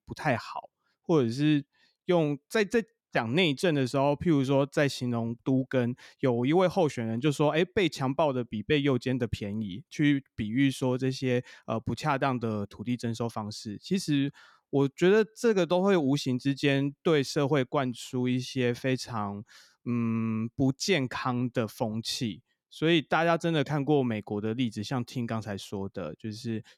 不太好，或者是用在在。讲内政的时候，譬如说，在形容都跟有一位候选人就说：“哎，被强暴的比被诱奸的便宜。”去比喻说这些呃不恰当的土地征收方式。其实我觉得这个都会无形之间对社会灌输一些非常嗯不健康的风气。所以大家真的看过美国的例子，像听刚才说的，就是